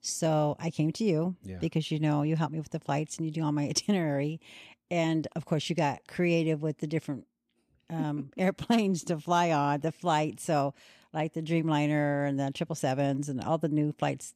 So I came to you yeah. because you know you help me with the flights and you do all my itinerary and of course you got creative with the different um, airplanes to fly on the flight so like the dreamliner and the triple sevens and all the new flights